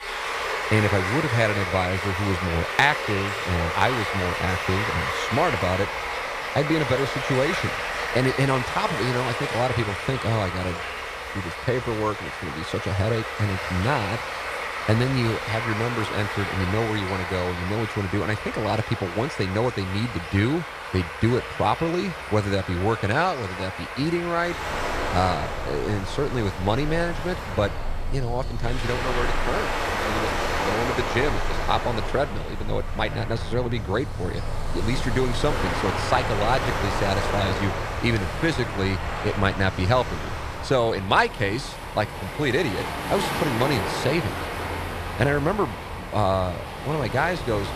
and if I would have had an advisor who was more active and I was more active and smart about it, I'd be in a better situation. And, it, and on top of it, you know, I think a lot of people think, oh, I got to do this paperwork and it's going to be such a headache. And it's not. And then you have your numbers entered and you know where you want to go and you know what you want to do. And I think a lot of people, once they know what they need to do, they do it properly, whether that be working out, whether that be eating right, uh, and certainly with money management. But, you know, oftentimes you don't know where to turn. And so you just go into the gym and you just hop on the treadmill, even though it might not necessarily be great for you. At least you're doing something, so it psychologically satisfies you, even if physically it might not be helping you. So in my case, like a complete idiot, I was just putting money in savings. And I remember uh, one of my guys goes,